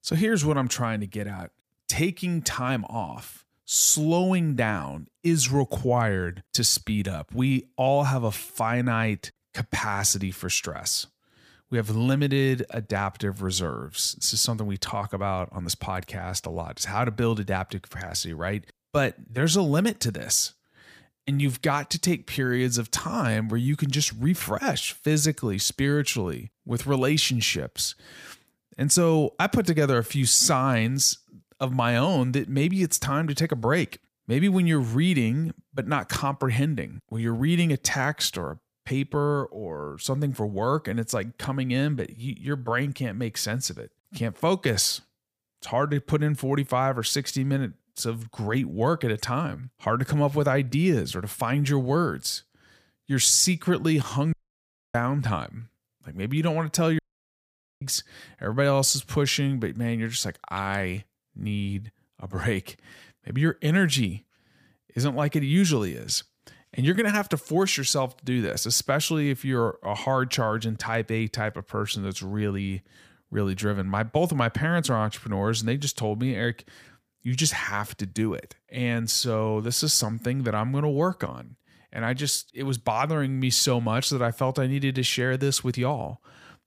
So here's what I'm trying to get at taking time off slowing down is required to speed up we all have a finite capacity for stress we have limited adaptive reserves this is something we talk about on this podcast a lot is how to build adaptive capacity right but there's a limit to this and you've got to take periods of time where you can just refresh physically spiritually with relationships and so i put together a few signs of my own, that maybe it's time to take a break. Maybe when you're reading, but not comprehending, when you're reading a text or a paper or something for work and it's like coming in, but you, your brain can't make sense of it, can't focus. It's hard to put in 45 or 60 minutes of great work at a time, hard to come up with ideas or to find your words. You're secretly hungering downtime. Like maybe you don't want to tell your colleagues, everybody else is pushing, but man, you're just like, I need a break. maybe your energy isn't like it usually is and you're gonna have to force yourself to do this especially if you're a hard charge and type A type of person that's really really driven. my both of my parents are entrepreneurs and they just told me, Eric, you just have to do it. And so this is something that I'm gonna work on and I just it was bothering me so much that I felt I needed to share this with y'all